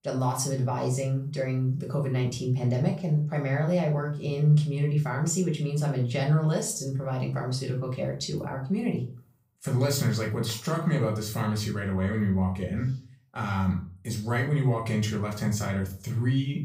done lots of advising during the COVID 19 pandemic. And primarily, I work in community pharmacy, which means I'm a generalist in providing pharmaceutical care to our community. For the listeners, like what struck me about this pharmacy right away when we walk in um, is right when you walk into your left hand side are three